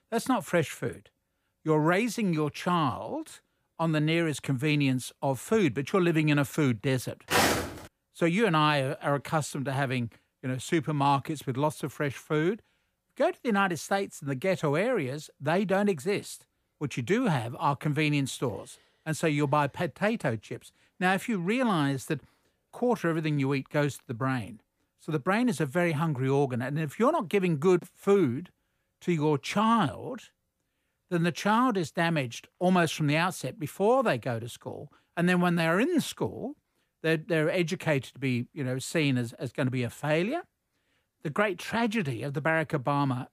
that's not fresh food. you're raising your child on the nearest convenience of food, but you're living in a food desert. So you and I are accustomed to having you know supermarkets with lots of fresh food. Go to the United States and the ghetto areas, they don't exist. What you do have are convenience stores. and so you'll buy potato chips. Now if you realize that quarter of everything you eat goes to the brain. So the brain is a very hungry organ. And if you're not giving good food to your child, then the child is damaged almost from the outset before they go to school. And then when they are in the school, they're educated to be, you know, seen as, as going to be a failure. The great tragedy of the Barack Obama